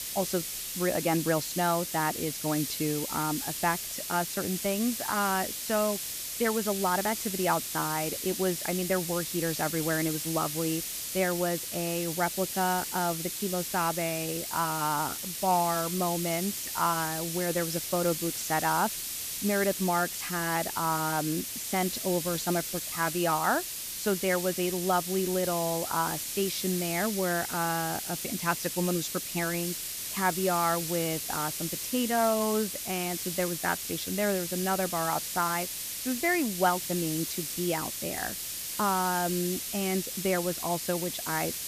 also re- again real snow that is going to um, affect uh, certain things uh, so there was a lot of activity outside it was i mean there were heaters everywhere and it was lovely there was a replica of the Kimosabe uh, bar moment uh, where there was a photo booth set up. Meredith Marks had um, sent over some of her caviar. So there was a lovely little uh, station there where uh, a fantastic woman was preparing caviar with uh, some potatoes. And so there was that station there. There was another bar outside. So it was very welcoming to be out there. Um, and there was also which I